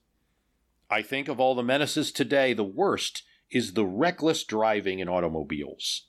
I think of all the menaces today, the worst is the reckless driving in automobiles.